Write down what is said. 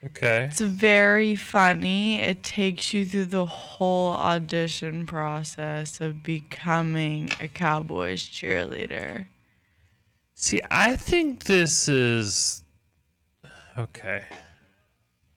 Okay. It's very funny. It takes you through the whole audition process of becoming a Cowboys cheerleader. See, I think this is